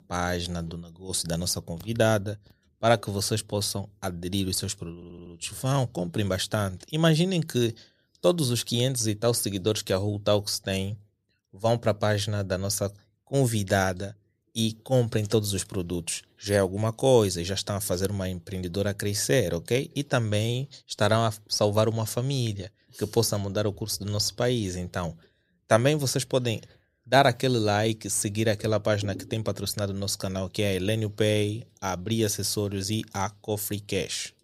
página do negócio da nossa convidada para que vocês possam aderir os seus produtos. Vão, comprem bastante. Imaginem que todos os 500 e tal seguidores que a RuTalks Talks tem vão para a página da nossa convidada e comprem todos os produtos, já é alguma coisa, já estão a fazer uma empreendedora crescer, ok? E também estarão a salvar uma família, que possa mudar o curso do nosso país. Então, também vocês podem dar aquele like, seguir aquela página que tem patrocinado o nosso canal, que é a Elenio Pay, a Abrir Acessórios e a Cofre Cash.